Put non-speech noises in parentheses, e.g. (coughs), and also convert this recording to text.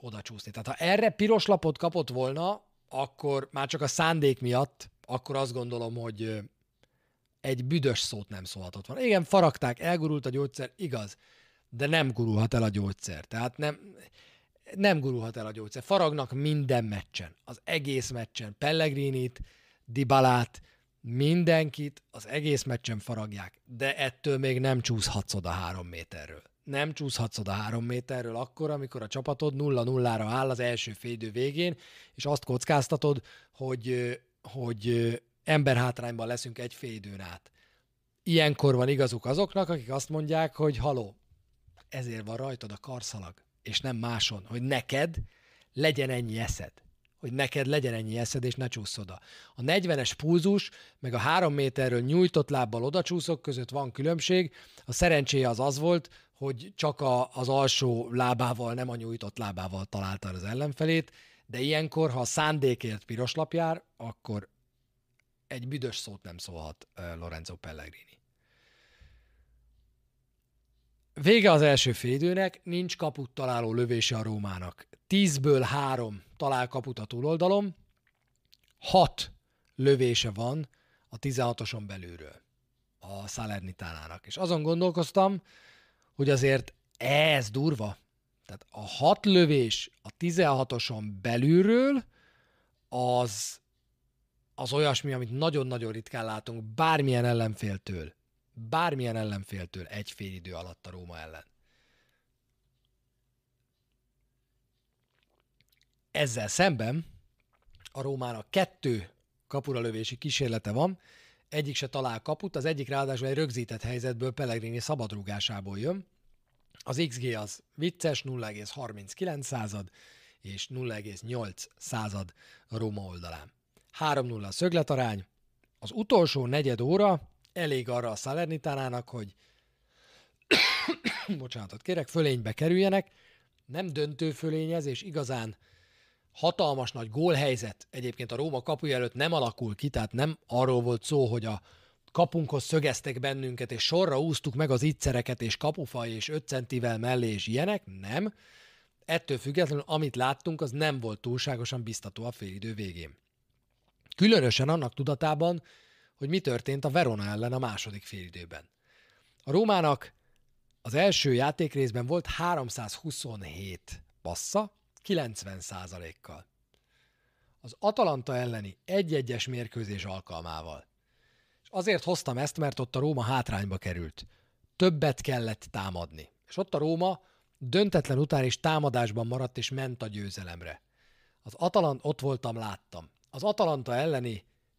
oda csúszni. Tehát, ha erre piros lapot kapott volna, akkor már csak a szándék miatt, akkor azt gondolom, hogy egy büdös szót nem szólhatott volna. Igen, faragták, elgurult a gyógyszer, igaz, de nem gurulhat el a gyógyszer. Tehát nem, nem gurulhat el a gyógyszer. Faragnak minden meccsen, az egész meccsen, Pellegrinit, Dibalát mindenkit az egész meccsen faragják, de ettől még nem csúszhatsz oda három méterről. Nem csúszhatsz oda három méterről akkor, amikor a csapatod nulla-nullára áll az első félidő végén, és azt kockáztatod, hogy, hogy emberhátrányban leszünk egy félidőn át. Ilyenkor van igazuk azoknak, akik azt mondják, hogy haló, ezért van rajtad a karszalag, és nem máson, hogy neked legyen ennyi eszed hogy neked legyen ennyi eszed, és ne csúszoda. A 40-es pulzus, meg a 3 méterről nyújtott lábbal oda csúszok között van különbség. A szerencséje az az volt, hogy csak a, az alsó lábával, nem a nyújtott lábával találtál az ellenfelét, de ilyenkor, ha a szándékért piros lapjár, akkor egy büdös szót nem szólhat Lorenzo Pellegrini. Vége az első félidőnek, nincs kaput találó lövése a Rómának. Tízből három talál kaput a túloldalom, hat lövése van a 16 oson belülről a Szalernitánának. És azon gondolkoztam, hogy azért ez durva. Tehát a hat lövés a 16 oson belülről az, az olyasmi, amit nagyon-nagyon ritkán látunk bármilyen ellenféltől bármilyen ellenféltől egy fél idő alatt a Róma ellen. Ezzel szemben a Rómának kettő kapuralövési kísérlete van. Egyik se talál kaput, az egyik ráadásul egy rögzített helyzetből pellegrini szabadrúgásából jön. Az XG az vicces, 0,39 század és 0,8 század a Róma oldalán. 3-0 a szögletarány, az utolsó negyed óra elég arra a szalernitánának, hogy (coughs) bocsánatot kérek, fölénybe kerüljenek, nem döntő ez, és igazán hatalmas nagy gólhelyzet egyébként a Róma kapuja előtt nem alakul ki, tehát nem arról volt szó, hogy a kapunkhoz szögeztek bennünket, és sorra úsztuk meg az ittszereket, és kapufaj, és 5 centivel mellé, és ilyenek, nem. Ettől függetlenül, amit láttunk, az nem volt túlságosan biztató a félidő végén. Különösen annak tudatában, hogy mi történt a Verona ellen a második félidőben. A Rómának az első játék volt 327 passza, 90 kal Az Atalanta elleni egy-egyes mérkőzés alkalmával. És azért hoztam ezt, mert ott a Róma hátrányba került. Többet kellett támadni. És ott a Róma döntetlen után is támadásban maradt és ment a győzelemre. Az Atalanta ott voltam, láttam. Az Atalanta elleni